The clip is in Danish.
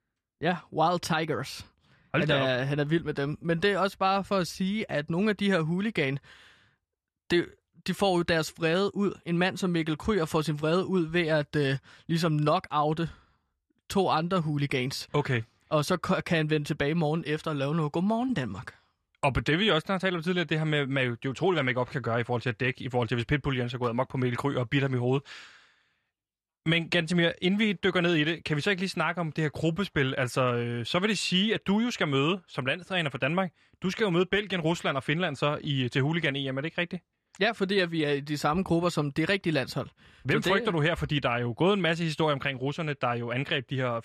Ja, Wild Tigers. Er han, er, han er vild med dem. Men det er også bare for at sige, at nogle af de her huligan, de får jo deres vrede ud. En mand som Mikkel Kryger får sin vrede ud ved at uh, ligesom nok oute to andre huligans. Okay. Og så kan han vende tilbage i morgen efter at lave noget. Godmorgen, Danmark. Og på det vi også har talt om tidligere, det her med, med det utrolige, hvad man ikke op kan gøre i forhold til at dække, i forhold til hvis pitbullierne så går jeg og mok på Mikkel og bitter mig i hovedet. Men Gantemir, inden vi dykker ned i det, kan vi så ikke lige snakke om det her gruppespil? Altså, så vil det sige, at du jo skal møde, som landstræner for Danmark, du skal jo møde Belgien, Rusland og Finland så i, til huligan-EM, er det ikke rigtigt? Ja, fordi at vi er i de samme grupper, som det rigtige landshold. Hvem det... frygter du her? Fordi der er jo gået en masse historie omkring russerne, der er jo angreb de her